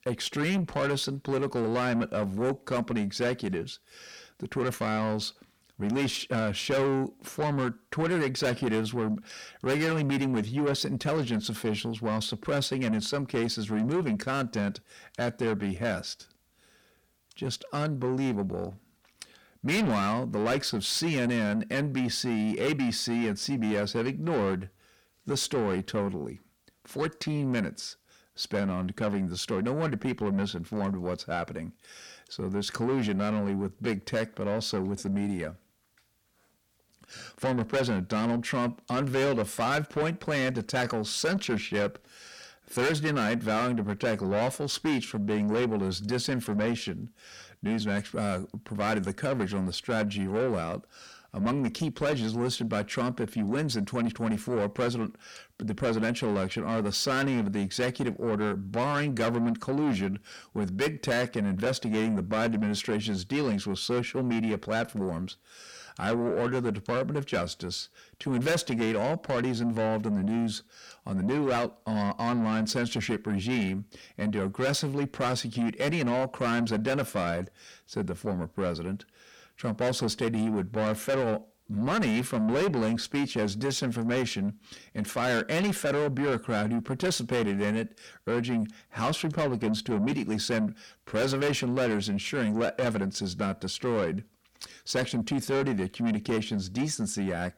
extreme partisan political alignment of woke company executives. The Twitter files release uh, show, former twitter executives were regularly meeting with u.s. intelligence officials while suppressing and in some cases removing content at their behest. just unbelievable. meanwhile, the likes of cnn, nbc, abc, and cbs have ignored the story totally. 14 minutes spent on covering the story. no wonder people are misinformed of what's happening. so there's collusion not only with big tech, but also with the media. Former President Donald Trump unveiled a five point plan to tackle censorship Thursday night, vowing to protect lawful speech from being labeled as disinformation. Newsmax uh, provided the coverage on the strategy rollout. Among the key pledges listed by Trump if he wins in 2024, president, the presidential election, are the signing of the executive order barring government collusion with big tech and investigating the Biden administration's dealings with social media platforms. I will order the Department of Justice to investigate all parties involved in the news on the new out, uh, online censorship regime and to aggressively prosecute any and all crimes identified, said the former president. Trump also stated he would bar federal money from labeling speech as disinformation and fire any federal bureaucrat who participated in it, urging House Republicans to immediately send preservation letters ensuring le- evidence is not destroyed section 230, the communications decency